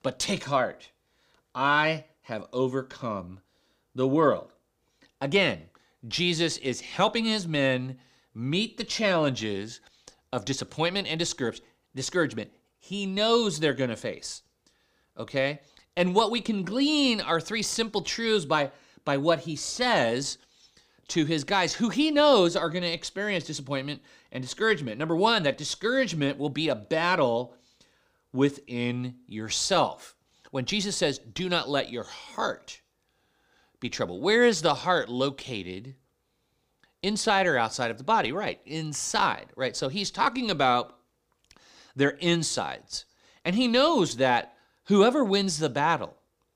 but take heart. I have overcome the world. Again, Jesus is helping his men meet the challenges of disappointment and discour- discouragement. He knows they're going to face. Okay? And what we can glean are three simple truths by, by what he says to his guys who he knows are going to experience disappointment and discouragement. Number one, that discouragement will be a battle within yourself. When Jesus says, do not let your heart be troubled, where is the heart located? Inside or outside of the body? Right, inside, right? So he's talking about their insides. And he knows that whoever wins the battle,